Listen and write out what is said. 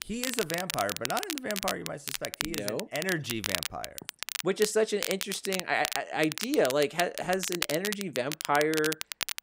he is a vampire, but not in the vampire you might suspect. He no. is an energy vampire, which is such an interesting idea. Like, has an energy vampire